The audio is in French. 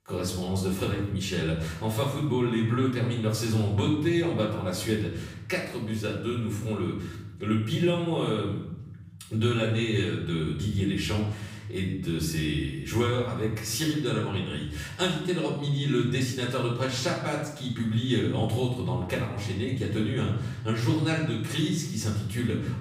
correspondance de Frédéric Michel. Enfin, football, les Bleus terminent leur saison en beauté. En battant la Suède, quatre buts à deux nous feront le... Le bilan de l'année de Didier Deschamps et de ses joueurs avec Cyril de la morinerie invité de Drop Midi, le dessinateur de presse Chapat, qui publie entre autres dans le Canard Enchaîné, qui a tenu un, un journal de crise qui s'intitule